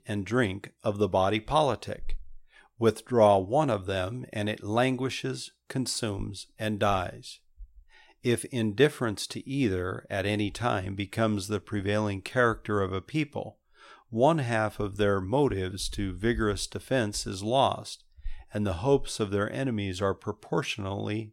and drink of the body politic. Withdraw one of them, and it languishes, consumes, and dies. If indifference to either at any time becomes the prevailing character of a people, one half of their motives to vigorous defense is lost, and the hopes of their enemies are proportionally